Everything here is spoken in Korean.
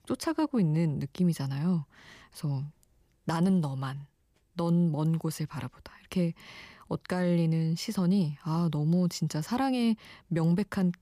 쫓아가고 있는 느낌이잖아요. 그래서, 나는 너만. 넌먼 곳을 바라보다. 이렇게 엇갈리는 시선이 아 너무 진짜 사랑의 명백한